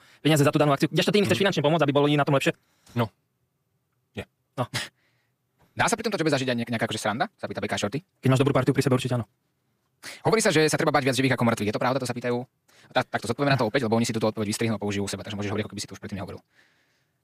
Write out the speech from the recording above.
peniaze za tú danú akciu. Kdeš to ty mm. chceš finančne pomôcť, aby bolo na tom lepšie? No. Nie. No. Dá sa pri tomto jobe zažiť aj nejaká akože sranda? Sa pýta BK Shorty. Keď máš dobrú partiu pri sebe, určite áno. Hovorí sa, že sa treba bať viac živých ako mŕtvych. Je to pravda? To sa pýtajú takto zodpovieme no. na to opäť, lebo oni si túto odpoveď vystrihnú a použijú u seba, takže môžeš hovoriť, ako keby si to už predtým nehovoril.